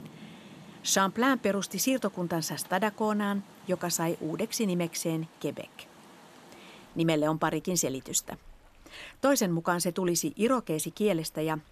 Champlain perusti siirtokuntansa stadakonaan, joka sai uudeksi nimekseen Quebec. Nimelle on parikin selitystä. Toisen mukaan se tulisi Irokeesi-kielestä ja